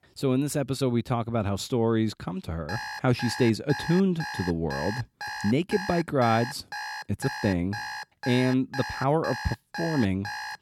So, in this episode, we talk about how stories come to her, how she stays attuned to the world, naked bike rides it's a thing, and the power of performing